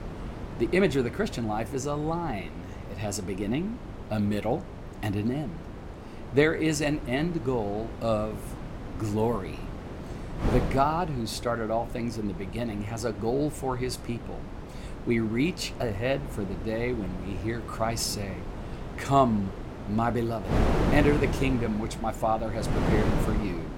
The image of the Christian life is a line, it has a beginning, a middle, and an end. There is an end goal of glory. The God who started all things in the beginning has a goal for his people. We reach ahead for the day when we hear Christ say, Come, my beloved, enter the kingdom which my Father has prepared for you.